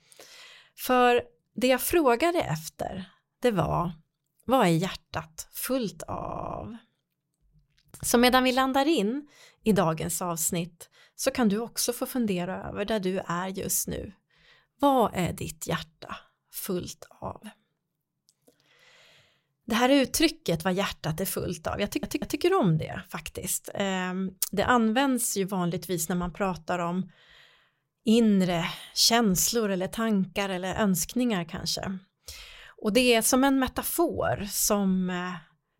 För det jag frågade efter det var vad är hjärtat fullt av? Så medan vi landar in i dagens avsnitt så kan du också få fundera över där du är just nu. Vad är ditt hjärta fullt av? Det här uttrycket vad hjärtat är fullt av, jag tycker om det faktiskt. Det används ju vanligtvis när man pratar om inre känslor eller tankar eller önskningar kanske. Och det är som en metafor som